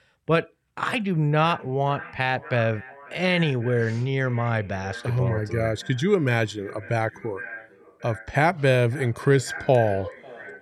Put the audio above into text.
But I do not want Pat Bev anywhere near my basketball. Oh my team. gosh, could you imagine a backcourt of Pat Bev and Chris Paul?